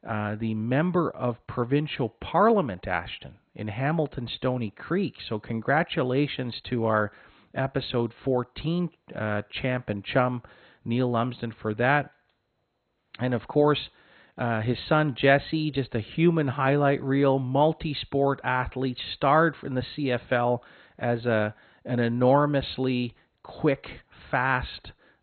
the member of provincial parliament, Ashton. In Hamilton Stony Creek. So, congratulations to our episode 14 uh, champ and chum, Neil Lumsden, for that. And of course, uh, his son, Jesse, just a human highlight reel, multi sport athlete, starred in the CFL as a, an enormously quick, fast,